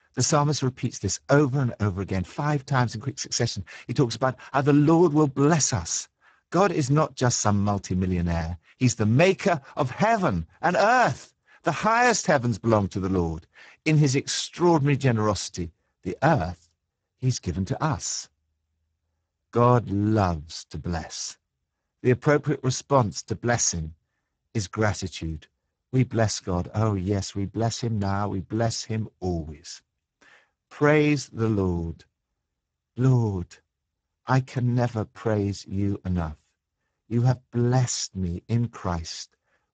The psalmist repeats this over and over again, five times in quick succession. He talks about how the Lord will bless us. God is not just some multi millionaire, He's the maker of heaven and earth. The highest heavens belong to the Lord. In his extraordinary generosity, the earth he's given to us. God loves to bless. The appropriate response to blessing is gratitude. We bless God. Oh, yes, we bless him now. We bless him always. Praise the Lord. Lord, I can never praise you enough. You have blessed me in Christ.